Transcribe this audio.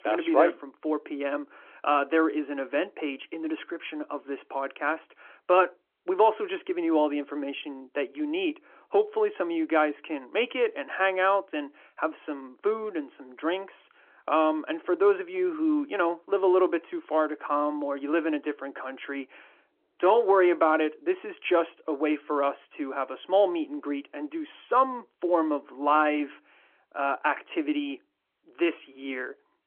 we're going to be right. there from 4 p.m uh, there is an event page in the description of this podcast but we've also just given you all the information that you need hopefully some of you guys can make it and hang out and have some food and some drinks um, and for those of you who you know live a little bit too far to come or you live in a different country don't worry about it this is just a way for us to have a small meet and greet and do some form of live uh, activity this year